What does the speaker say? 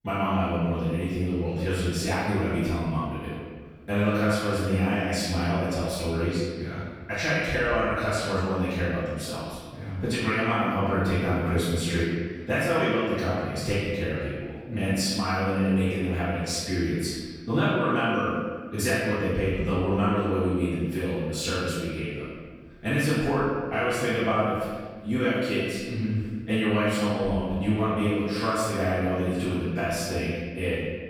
My mom I love more than anything in the world. Here's exactly what I'd be telling mom to do. And I look customers in the eye, I smile, I tell stories. Yeah. I try to care about our customers more than they care about themselves. Yeah. If it's a grandma, I'm helping her take down the Christmas tree. That's how we built the company is taking care of people mm-hmm. and smiling and making them have an experience. They'll never remember exactly what they pay, but they'll remember the way we made them feel and the service we gave them. And it's important. I always think about if you have kids. Mm-hmm and your wife's home alone do you want to be able to trust the guy and know that he's doing the best thing and